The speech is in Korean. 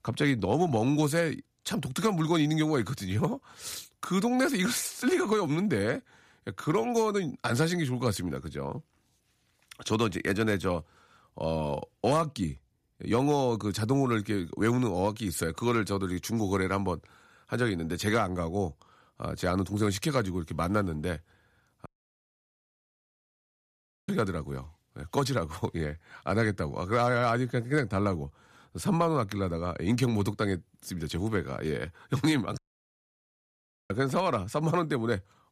갑자기 너무 먼 곳에 참 독특한 물건이 있는 경우가 있거든요. 그 동네에서 이걸 쓸 리가 거의 없는데, 그런 거는 안 사신 게 좋을 것 같습니다. 그죠? 저도 이제 예전에 저, 어, 학기 영어 그 자동으로 이렇게 외우는 어학기 있어요. 그거를 저도 이렇게 중고 거래를 한번한 한 적이 있는데, 제가 안 가고, 어, 제 아는 동생을 시켜가지고 이렇게 만났는데, 매몰차리 하더라고요. 예, 꺼지라고. 예. 안 하겠다고. 아, 그래, 아 그냥 달라고. 3만원 아끼려다가 인격 모독 당했습니다. 제 후배가. 예. 형님, 안 깎아준대. 야, 그냥 사와라. 3만원 때문에.